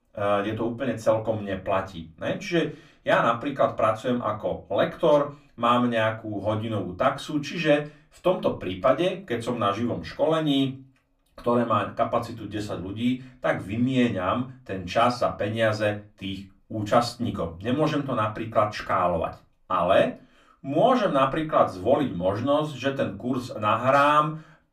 je to úplne celkom neplatí. Ne? Čiže ja napríklad pracujem ako lektor, mám nejakú hodinovú taxu, čiže v tomto prípade, keď som na živom školení, ktoré má kapacitu 10 ľudí, tak vymieňam ten čas za peniaze tých účastníkov. Nemôžem to napríklad škálovať, ale môžem napríklad zvoliť možnosť, že ten kurz nahrám,